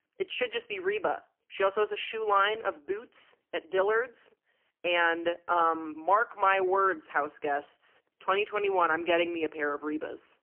It should just be Reba. She also has a shoe line of boots at Dillard's. And um, mark my words, house guests, 2021, I'm getting me a pair of Reba's.